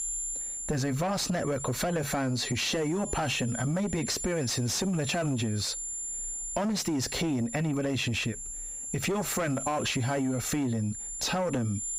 There's a vast network of fellow fans who share your passion and may be experiencing similar challenges. Honesty is key in any relationship. If your friend asks you how you are feeling, tell them